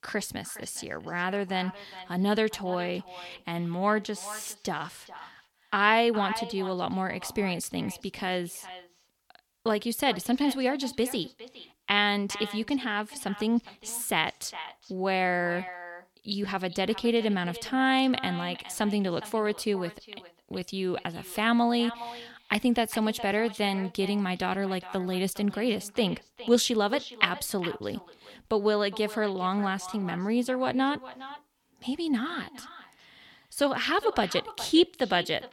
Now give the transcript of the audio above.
Christmas this year rather than another toy and more just stuff. I want to do a lot more experienced things because, like you said, sometimes we are just busy. And if you can have something set where you have a dedicated amount of time and like something to look forward to with with you as a family, I think that's so much better than getting my daughter like the latest and greatest thing. Will she love it? Absolutely. But will it give her long lasting memories or whatnot? Maybe not. So have a budget, keep the budget